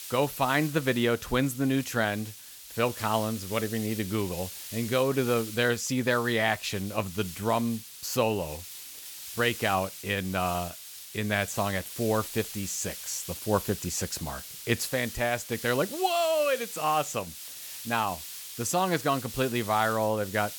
Go find the video "Twins," the new trend, Phil Collins. Whatever you need to Google, and go to the there see their reaction of the drum. Solo breakout in uh in that song at 4:56, the 4:56 mark. It's fantastic. They're like, "Whoa!" and it's awesome. Now the song has gone completely viral. They've got